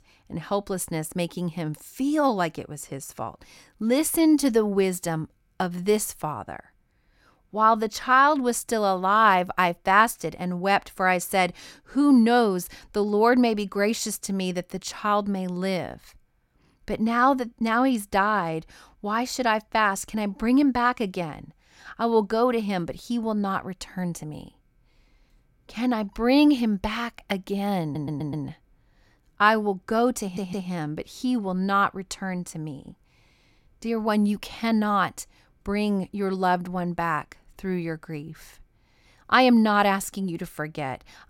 and helplessness making him feel like it was his fault. Listen to the wisdom of this father while the child was still alive i fasted and wept for i said who knows the lord may be gracious to me that the child may live but now that now he's died why should i fast can i bring him back again i will go to him but he will not return to me can i bring him back again i will go to him but he will not return to me dear one you cannot Bring your loved one back through your grief. I am not asking you to forget.